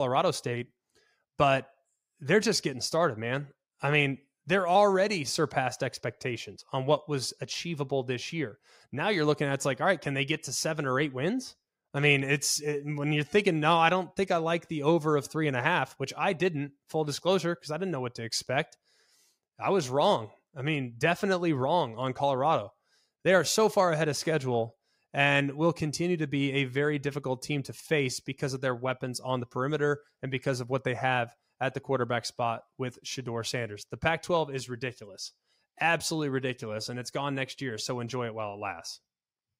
state but they're just getting started, man. I mean, they're already surpassed expectations on what was achievable this year. Now you're looking at it, it's like, all right, can they get to seven or eight wins? I mean, it's it, when you're thinking, no, I don't think I like the over of three and a half, which I didn't, full disclosure, because I didn't know what to expect. I was wrong. I mean, definitely wrong on Colorado. They are so far ahead of schedule and will continue to be a very difficult team to face because of their weapons on the perimeter and because of what they have at the quarterback spot with Shador Sanders. The Pac-12 is ridiculous. Absolutely ridiculous and it's gone next year, so enjoy it while it lasts.